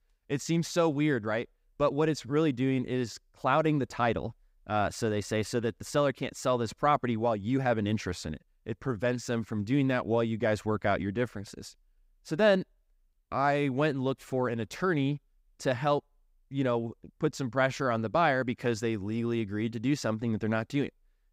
It seems so weird, right? but what it's really doing is clouding the title uh, so they say so that the seller can't sell this property while you have an interest in it it prevents them from doing that while you guys work out your differences so then i went and looked for an attorney to help you know put some pressure on the buyer because they legally agreed to do something that they're not doing